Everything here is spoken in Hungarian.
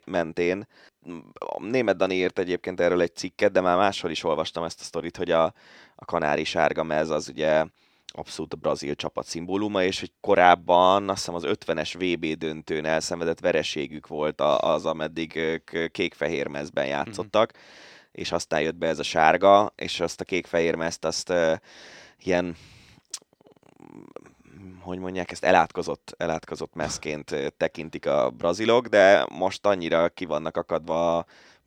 mentén. Németh Dani írt egyébként erről egy cikket, de már máshol is olvastam ezt a sztorit, hogy a, a kanári sárga mez az ugye abszolút a brazil csapat szimbóluma, és hogy korábban, azt hiszem az 50-es VB döntőn elszenvedett vereségük volt az, az, ameddig kék-fehér mezben játszottak, hmm. és aztán jött be ez a sárga, és azt a kék-fehér mezzt, azt uh, ilyen hogy mondják, ezt elátkozott, elátkozott meszként tekintik a brazilok, de most annyira ki vannak akadva a